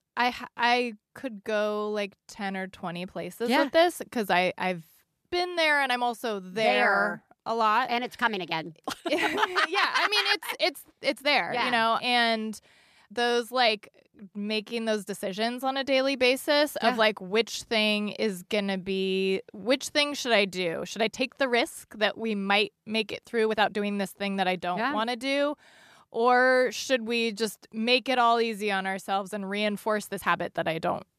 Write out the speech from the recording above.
I I could go like ten or twenty places yeah. with this because I I've been there and I'm also there, there. a lot and it's coming again. yeah, I mean it's it's it's there, yeah. you know and. Those like making those decisions on a daily basis yeah. of like, which thing is gonna be which thing should I do? Should I take the risk that we might make it through without doing this thing that I don't yeah. wanna do? Or should we just make it all easy on ourselves and reinforce this habit that I don't